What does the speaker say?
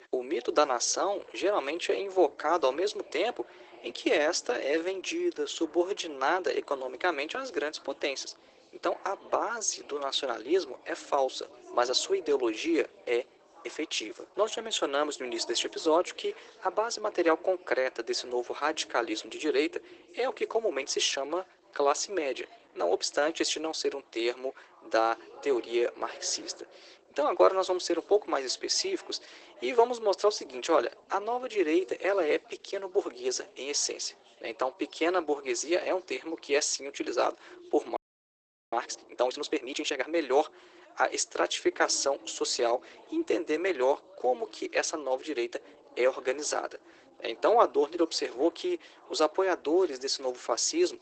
o mito da nação geralmente é invocado ao mesmo tempo em que esta é vendida, subordinada economicamente às grandes potências. Então, a base do nacionalismo é falsa, mas a sua ideologia é efetiva. Nós já mencionamos no início deste episódio que a base material concreta desse novo radicalismo de direita é o que comumente se chama classe média, não obstante este não ser um termo da teoria marxista. Então, agora nós vamos ser um pouco mais específicos e vamos mostrar o seguinte: olha, a nova direita ela é pequeno-burguesa em essência então pequena burguesia é um termo que é sim utilizado por Marx então isso nos permite enxergar melhor a estratificação social e entender melhor como que essa nova direita é organizada então o Adorno observou que os apoiadores desse novo fascismo